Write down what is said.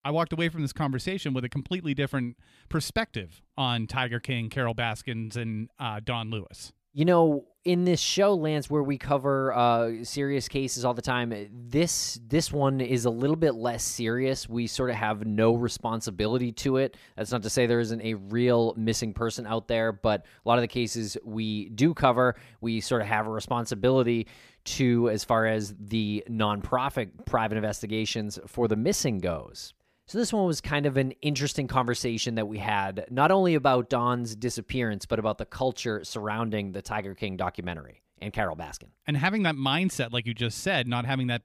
I walked away from this conversation with a completely different perspective on Tiger King, Carol Baskins, and uh, Don Lewis. You know. In this show, Lance, where we cover uh, serious cases all the time, this this one is a little bit less serious. We sort of have no responsibility to it. That's not to say there isn't a real missing person out there, but a lot of the cases we do cover, we sort of have a responsibility to as far as the nonprofit private investigations for the missing goes. So this one was kind of an interesting conversation that we had, not only about Don's disappearance, but about the culture surrounding the Tiger King documentary and Carol Baskin. And having that mindset, like you just said, not having that